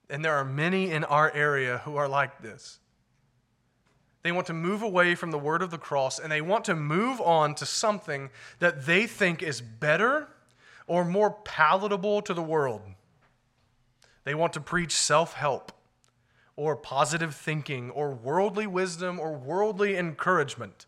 And there are many in our area who are like this. They want to move away from the word of the cross and they want to move on to something that they think is better or more palatable to the world. They want to preach self-help or positive thinking or worldly wisdom or worldly encouragement.